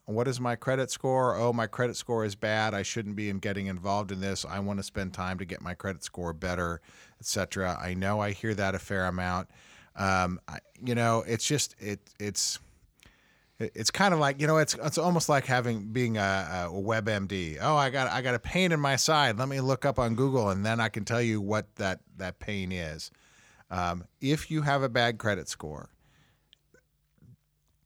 what is my credit score oh my credit score is bad I shouldn't be in getting involved in this I want to spend time to get my credit score better etc I know I hear that a fair amount um, I, you know it's just it it's it's kind of like you know. It's, it's almost like having being a, a web MD. Oh, I got I got a pain in my side. Let me look up on Google, and then I can tell you what that, that pain is. Um, if you have a bad credit score,